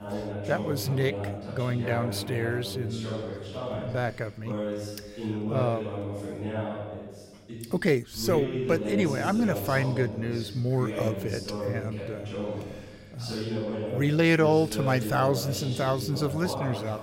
that was nick going downstairs in Back of me, uh, okay. So, but anyway, I'm gonna find good news, more of it, and uh, uh, relay it all to my thousands and thousands of listeners